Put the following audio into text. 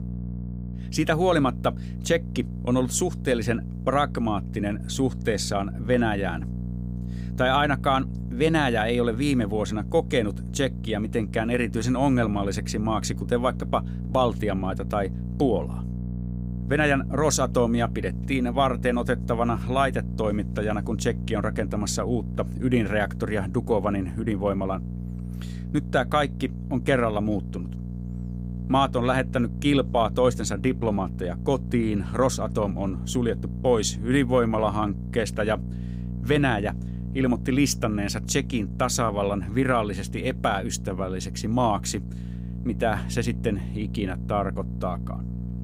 Siitä huolimatta, Tsekki on ollut suhteellisen pragmaattinen suhteessaan Venäjään. Tai ainakaan Venäjä ei ole viime vuosina kokenut Tsekkiä mitenkään erityisen ongelmalliseksi maaksi, kuten vaikkapa Baltian tai Puolaa. Venäjän Rosatomia pidettiin varten otettavana laitetoimittajana, kun Tsekki on rakentamassa uutta ydinreaktoria Dukovanin ydinvoimalan nyt tämä kaikki on kerralla muuttunut. Maat on lähettänyt kilpaa toistensa diplomaatteja kotiin. Rosatom on suljettu pois ydinvoimalahankkeesta ja Venäjä ilmoitti listanneensa Tsekin tasavallan virallisesti epäystävälliseksi maaksi, mitä se sitten ikinä tarkoittaakaan.